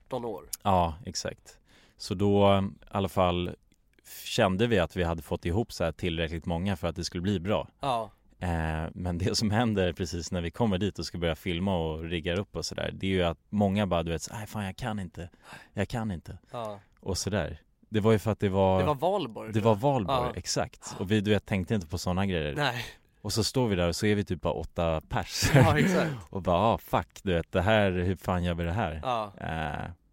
år Ja, exakt Så då, i alla fall kände vi att vi hade fått ihop såhär tillräckligt många för att det skulle bli bra Ja men det som händer precis när vi kommer dit och ska börja filma och rigga upp och sådär, det är ju att många bara du vet, nej fan jag kan inte, jag kan inte, ja. och sådär Det var ju för att det var.. Det var Valborg Det va? var Valborg. Ja. exakt, och vi du vet, tänkte inte på sådana grejer Nej Och så står vi där och så är vi typ på åtta pers ja, Och bara, ah, fuck du vet, det här, hur fan gör vi det här? Ja uh.